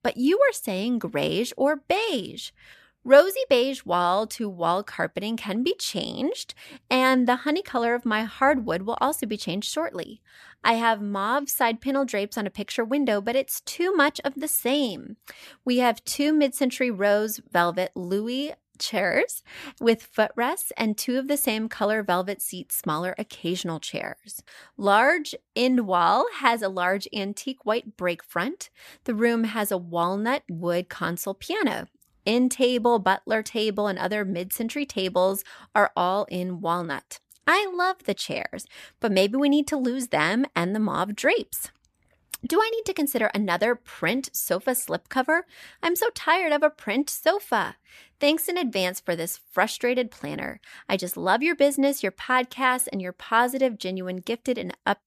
but you are saying gray or beige. Rosy beige wall to wall carpeting can be changed, and the honey color of my hardwood will also be changed shortly. I have mauve side panel drapes on a picture window, but it's too much of the same. We have two mid century rose velvet Louis chairs with footrests and two of the same color velvet seats, smaller occasional chairs. Large end wall has a large antique white break front. The room has a walnut wood console piano in table, butler table and other mid-century tables are all in walnut. I love the chairs, but maybe we need to lose them and the mauve drapes. Do I need to consider another print sofa slipcover? I'm so tired of a print sofa. Thanks in advance for this frustrated planner. I just love your business, your podcast and your positive, genuine, gifted and